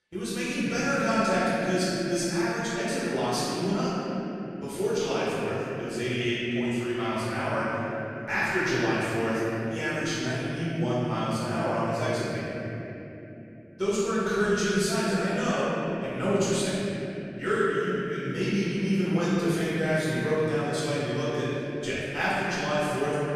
he was making better contact because his average exit velocity went up. Before July 4th, it was 88.3 miles an hour. After July Fourth, he averaged ninety-one miles an hour on his exit velo. Those were encouraging signs, and I know, I know what you're saying. you you maybe you even went to Fangraphs and you broke it down this way and you looked at Jeff after July Fourth.